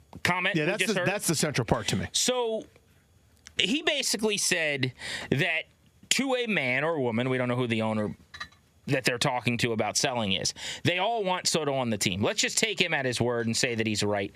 comment yeah that's the, that's the central part to me so he basically said that to a man or a woman we don't know who the owner that they're talking to about selling is they all want Soto on the team. Let's just take him at his word and say that he's right.